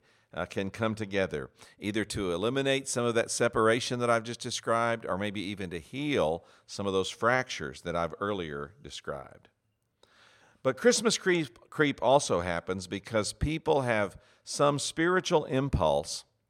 uh, can come together, either to eliminate some of that separation that I've just described, or maybe even to heal some of those fractures that I've earlier described. But Christmas creep, creep also happens because people have some spiritual impulse